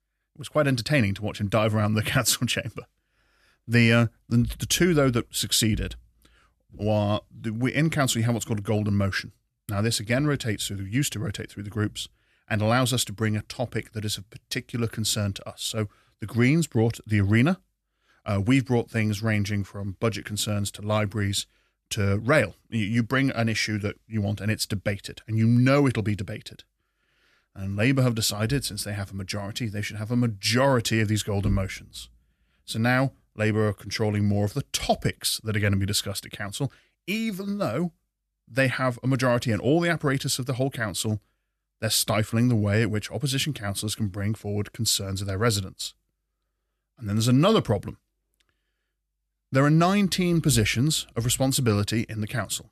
It was quite entertaining to watch him dive around the council chamber. The uh, the two though that succeeded were in council. We have what's called a golden motion. Now this again rotates through. Used to rotate through the groups and allows us to bring a topic that is of particular concern to us. So the Greens brought the arena. Uh, we've brought things ranging from budget concerns to libraries to rail you bring an issue that you want and it's debated and you know it'll be debated and labor have decided since they have a majority they should have a majority of these golden motions so now labor are controlling more of the topics that are going to be discussed at council even though they have a majority and all the apparatus of the whole council they're stifling the way at which opposition councillors can bring forward concerns of their residents and then there's another problem there are 19 positions of responsibility in the council